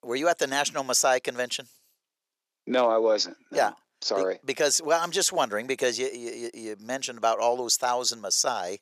Uh, were you at the National Masai Convention? No, I wasn't. No. Yeah, sorry. Be- because well, I'm just wondering because you you, you mentioned about all those thousand Masai.